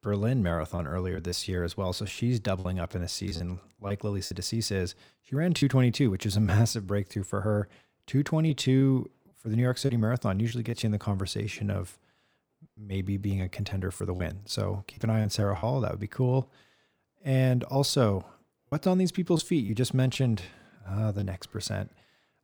Berlin Marathon earlier this year as well, so she's doubling up in a season like lelisa DeSis is. She ran 222, which is a massive breakthrough for her. 222 for the New York City Marathon usually gets you in the conversation of maybe being a contender for the win. So, keep an eye on Sarah Hall, that would be cool. And also, what's on these people's feet? You just mentioned uh, the next percent.